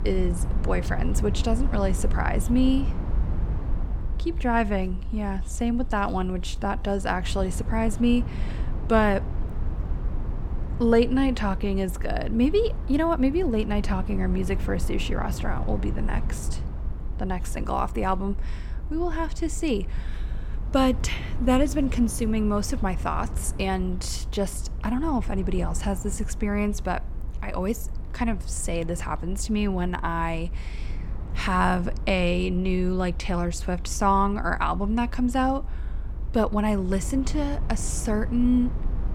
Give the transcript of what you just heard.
is Boyfriends, which doesn't really surprise me. Keep driving, yeah. Same with that one, which that does actually surprise me. But late night talking is good. Maybe you know what? Maybe late night talking or Music for a Sushi Restaurant will be the next, the next single off the album. We will have to see. But that has been consuming most of my thoughts. And just, I don't know if anybody else has this experience, but I always kind of say this happens to me when I have a new, like Taylor Swift song or album that comes out. But when I listen to a certain